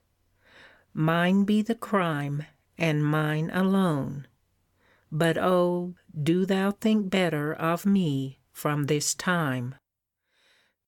Mine be the crime, and mine alone. But, oh, do thou think better of me from this time.